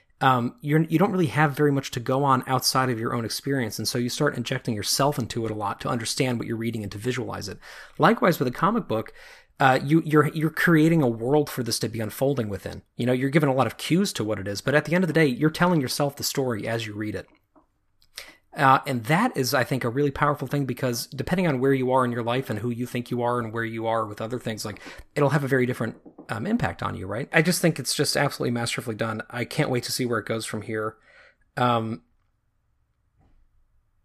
um you you don't really have very much to go on outside of your own experience and so you start injecting yourself into it a lot to understand what you're reading and to visualize it likewise with a comic book uh you you're you're creating a world for this to be unfolding within you know you're given a lot of cues to what it is but at the end of the day you're telling yourself the story as you read it uh and that is i think a really powerful thing because depending on where you are in your life and who you think you are and where you are with other things like it'll have a very different um, impact on you right i just think it's just absolutely masterfully done i can't wait to see where it goes from here um i